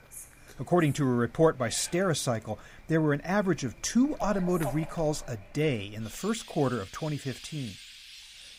According to a report by Stericycle, there were an average of two automotive recalls a day in the first quarter of twenty fifteen.